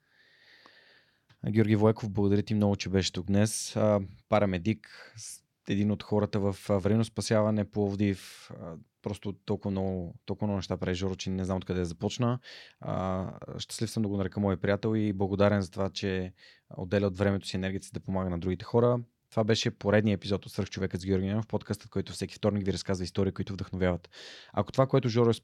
Георги Войков, благодаря ти много, че беше тук днес. Парамедик, един от хората в временно спасяване, поводи в просто толкова много, толкова много неща прави Жоро, че не знам откъде да започна. А, щастлив съм да го нарека мой приятел и благодарен за това, че отделя от времето си енергията си да помага на другите хора. Това беше поредният епизод от Сръх с Георги в подкастът, който всеки вторник ви разказва истории, които вдъхновяват. Ако това, което Жоро е